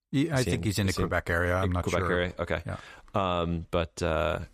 yeah, I seeing, think he's in the seeing, Quebec area. I'm not Quebec sure. Area. Okay. Yeah. Um, but,